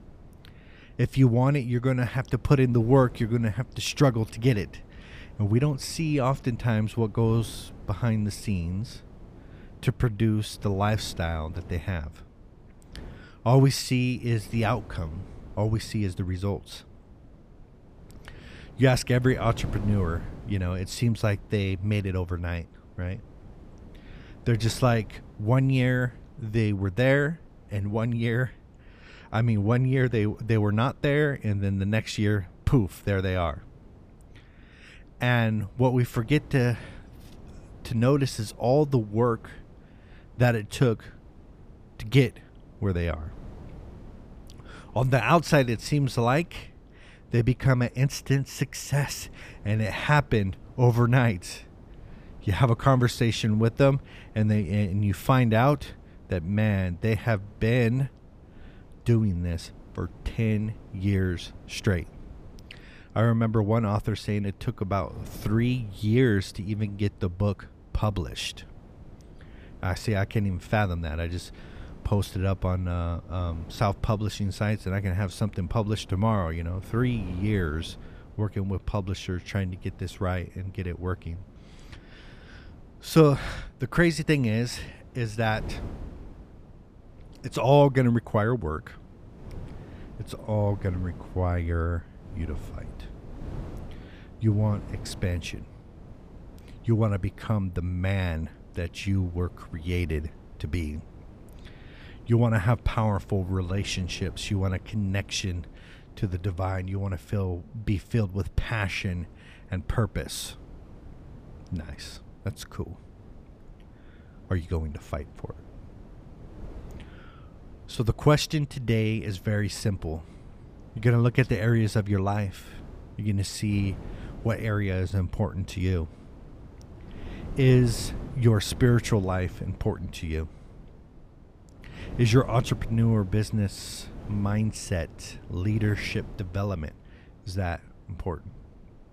If you want it, you're going to have to put in the work. You're going to have to struggle to get it. And we don't see oftentimes what goes behind the scenes to produce the lifestyle that they have. All we see is the outcome, all we see is the results. You ask every entrepreneur, you know, it seems like they made it overnight, right? They're just like one year they were there and one year. I mean one year they they were not there and then the next year poof there they are. And what we forget to to notice is all the work that it took to get where they are. On the outside it seems like they become an instant success and it happened overnight. You have a conversation with them and they and you find out that man they have been Doing this for 10 years straight. I remember one author saying it took about three years to even get the book published. I see, I can't even fathom that. I just posted up on uh, um, self publishing sites and I can have something published tomorrow. You know, three years working with publishers trying to get this right and get it working. So the crazy thing is, is that it's all going to require work it's all going to require you to fight you want expansion you want to become the man that you were created to be you want to have powerful relationships you want a connection to the divine you want to feel be filled with passion and purpose. nice that's cool are you going to fight for it so the question today is very simple you're going to look at the areas of your life you're going to see what area is important to you is your spiritual life important to you is your entrepreneur business mindset leadership development is that important